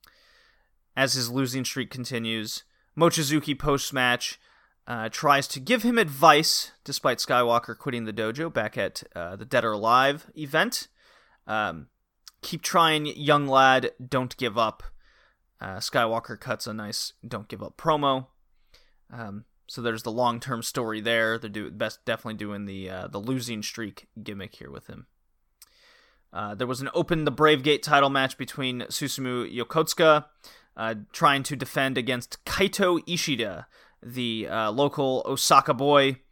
as his losing streak continues. Mochizuki post match uh, tries to give him advice despite Skywalker quitting the dojo. Back at uh, the Dead or Alive event, um, keep trying, young lad. Don't give up. Uh, Skywalker cuts a nice "Don't give up" promo. Um, so there's the long term story there. They're do- best, definitely doing the uh, the losing streak gimmick here with him. Uh, there was an open the Brave Gate title match between Susumu Yokozuka. Uh, trying to defend against Kaito Ishida, the uh, local Osaka boy,